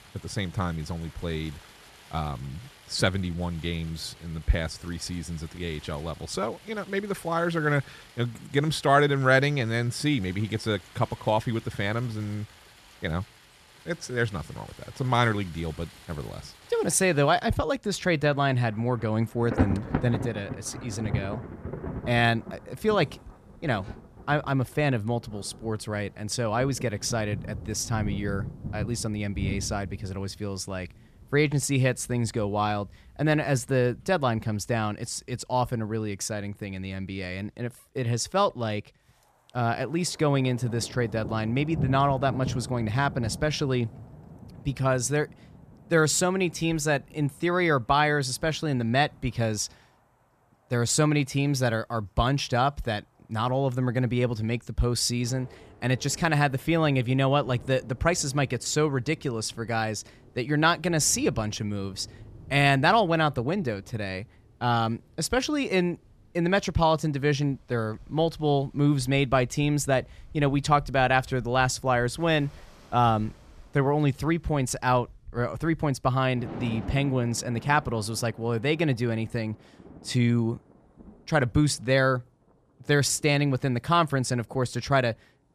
at the same time, he's only played. Um, seventy-one games in the past three seasons at the AHL level. So you know, maybe the Flyers are gonna you know, get him started in Reading, and then see maybe he gets a cup of coffee with the Phantoms. And you know, it's there's nothing wrong with that. It's a minor league deal, but nevertheless, I do want to say though, I, I felt like this trade deadline had more going for it than than it did a, a season ago. And I feel like you know, I, I'm a fan of multiple sports, right? And so I always get excited at this time of year, at least on the NBA side, because it always feels like agency hits things go wild and then as the deadline comes down it's it's often a really exciting thing in the nba and, and if it has felt like uh at least going into this trade deadline maybe the, not all that much was going to happen especially because there there are so many teams that in theory are buyers especially in the met because there are so many teams that are are bunched up that not all of them are going to be able to make the postseason, and it just kind of had the feeling of you know what, like the the prices might get so ridiculous for guys that you're not going to see a bunch of moves, and that all went out the window today, um, especially in in the Metropolitan Division. There are multiple moves made by teams that you know we talked about after the last Flyers win. Um, there were only three points out, or three points behind the Penguins and the Capitals. It was like, well, are they going to do anything to try to boost their they're standing within the conference and of course to try to